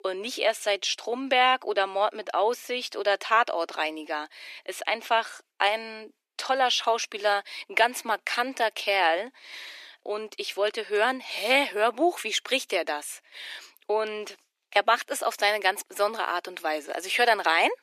und nicht erst seit Stromberg oder Mord mit Aussicht oder Tatortreiniger. Ist einfach ein toller Schauspieler, ein ganz markanter Kerl und ich wollte hören, hä, Hörbuch, wie spricht er das? Und er macht es auf seine ganz besondere Art und Weise. Also ich höre dann rein